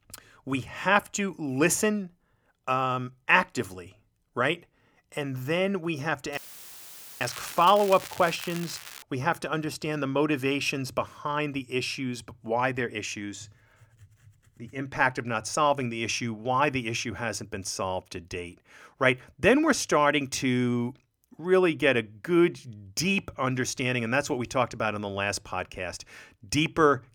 We have to listen um, actively, right? And then we have to ask follow up questions. We have to understand the motivations behind the issues, why they're issues, the impact of not solving the issue, why the issue hasn't been solved to date, right? Then we're starting to. Really get a good deep understanding. And that's what we talked about in the last podcast deeper